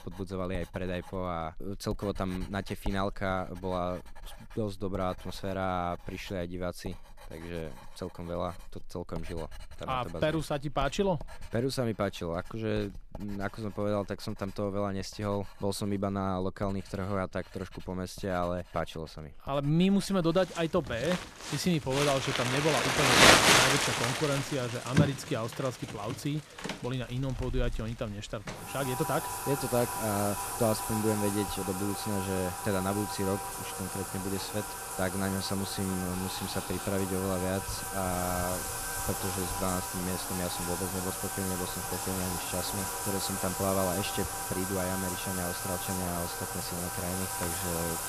podbudzovali aj predaj po a celkovo tam na tie finálka bola dosť dobrá atmosféra a prišli aj diváci, takže celkom veľa, to celkom žilo. Tam a v bazie. Peru sa ti páčilo? Meru sa mi páčilo. Akože, ako som povedal, tak som tam toho veľa nestihol. Bol som iba na lokálnych trhoch a tak trošku po meste, ale páčilo sa mi. Ale my musíme dodať aj to B. Ty si mi povedal, že tam nebola úplne tá najväčšia konkurencia, že americkí a australskí plavci boli na inom podujatí, oni tam neštartovali. Však je to tak? Je to tak a to aspoň budem vedieť do budúcna, že teda na budúci rok už konkrétne bude svet tak na ňo sa musím, musím sa pripraviť oveľa viac a pretože s 12. miestom ja som vôbec nebol spokojný, nebol som spokojný ani s časmi, ktoré som tam plával. A ešte prídu aj Američania, Australčania a ostatné silné krajiny, takže